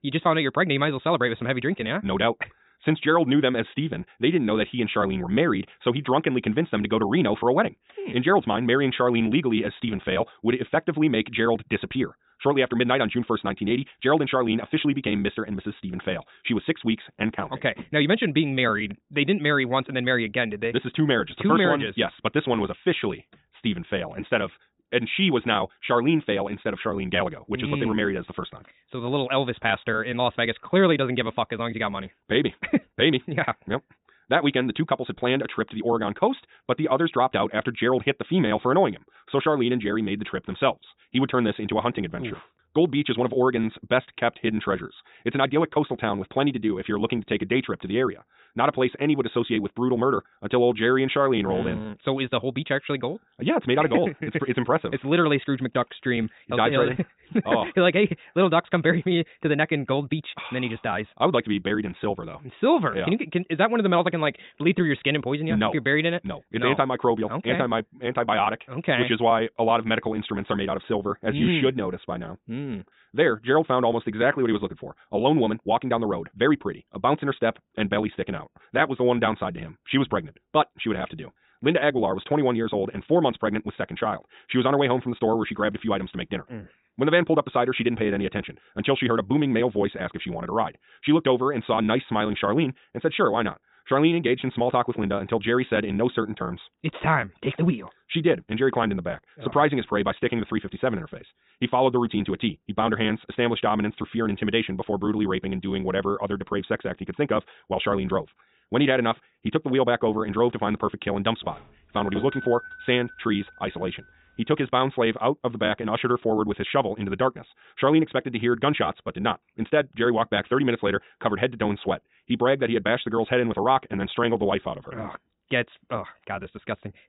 you just found out you're pregnant. You might as well celebrate with some heavy drinking, yeah. No doubt. Since Gerald knew them as Stephen, they didn't know that he and Charlene were married. So he drunkenly convinced them to go to Reno for a wedding. Hmm. In Gerald's mind, marrying Charlene legally as Stephen Fail would effectively make Gerald disappear. Shortly after midnight on June first, nineteen eighty, Gerald and Charlene officially became Mr. and Mrs. Stephen Fale. She was six weeks and count. Okay. Now you mentioned being married. They didn't marry once and then marry again, did they? This is two marriages. The two first marriages. one yes, but this one was officially Stephen Fail instead of and she was now Charlene Fale instead of Charlene Gallagher, which mm. is what they were married as the first time. So, the little Elvis pastor in Las Vegas clearly doesn't give a fuck as long as you got money. Pay me. Pay me. Yeah. Yep. That weekend, the two couples had planned a trip to the Oregon coast, but the others dropped out after Gerald hit the female for annoying him. So, Charlene and Jerry made the trip themselves. He would turn this into a hunting adventure. Oof. Gold Beach is one of Oregon's best-kept hidden treasures. It's an idyllic coastal town with plenty to do if you're looking to take a day trip to the area. Not a place any would associate with brutal murder until old Jerry and Charlene rolled mm. in. So is the whole beach actually gold? Yeah, it's made out of gold. it's it's impressive. It's literally Scrooge McDuck's dream. He dives I'll right in. in. Oh, uh, like hey, little ducks, come bury me to the neck in Gold Beach, and then he just dies. I would like to be buried in silver, though. Silver? Yeah. Can you? Can is that one of the metals that can like bleed through your skin and poison you? No, if you're buried in it. No, it's no. antimicrobial. Okay. Anti my antibiotic. Okay. Which is why a lot of medical instruments are made out of silver, as mm. you should notice by now. Mm. There, Gerald found almost exactly what he was looking for a lone woman walking down the road, very pretty, a bounce in her step, and belly sticking out. That was the one downside to him. She was pregnant, but she would have to do. Linda Aguilar was 21 years old and four months pregnant with second child. She was on her way home from the store where she grabbed a few items to make dinner. Mm. When the van pulled up beside her, she didn't pay it any attention until she heard a booming male voice ask if she wanted a ride. She looked over and saw nice, smiling Charlene, and said, "Sure, why not?" Charlene engaged in small talk with Linda until Jerry said, in no certain terms, "It's time. Take the wheel." She did, and Jerry climbed in the back, oh. surprising his prey by sticking the 357 in her face. He followed the routine to a T. He bound her hands, established dominance through fear and intimidation, before brutally raping and doing whatever other depraved sex act he could think of, while Charlene drove. When he'd had enough, he took the wheel back over and drove to find the perfect kill and dump spot. He found what he was looking for sand, trees, isolation. He took his bound slave out of the back and ushered her forward with his shovel into the darkness. Charlene expected to hear gunshots, but did not. Instead, Jerry walked back 30 minutes later, covered head to toe in sweat. He bragged that he had bashed the girl's head in with a rock and then strangled the life out of her. Ugh. Gets. Ugh. God, that's disgusting.